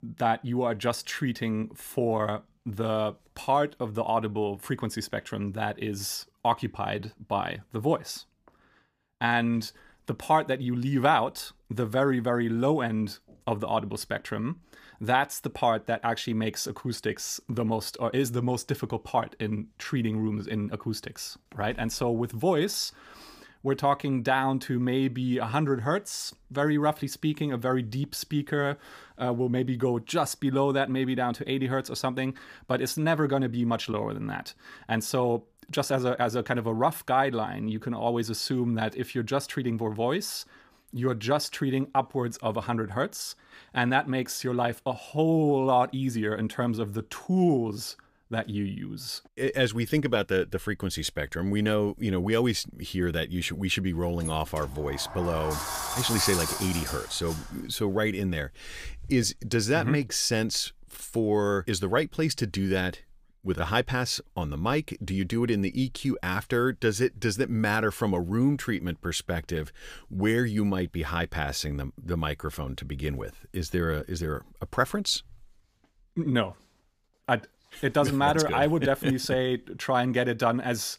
that you are just treating for the part of the audible frequency spectrum that is occupied by the voice. And the part that you leave out, the very, very low end of the audible spectrum. That's the part that actually makes acoustics the most, or is the most difficult part in treating rooms in acoustics, right? And so with voice, we're talking down to maybe 100 hertz, very roughly speaking. A very deep speaker uh, will maybe go just below that, maybe down to 80 hertz or something, but it's never gonna be much lower than that. And so, just as a, as a kind of a rough guideline, you can always assume that if you're just treating for voice, you are just treating upwards of 100 hertz and that makes your life a whole lot easier in terms of the tools that you use as we think about the the frequency spectrum we know you know we always hear that you should we should be rolling off our voice below actually say like 80 hertz so so right in there is does that mm-hmm. make sense for is the right place to do that with a high pass on the mic do you do it in the eq after does it does that matter from a room treatment perspective where you might be high passing the, the microphone to begin with is there a is there a preference no I, it doesn't matter i would definitely say try and get it done as